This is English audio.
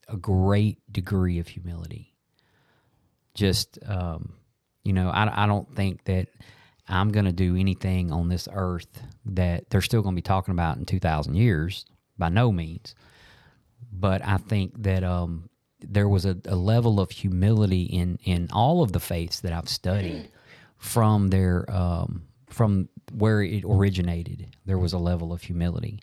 a great degree of humility. Just, um, you know, I, I don't think that I'm going to do anything on this earth that they're still going to be talking about in 2,000 years. By no means, but I think that um, there was a, a level of humility in, in all of the faiths that I've studied from their, um, from where it originated. There was a level of humility.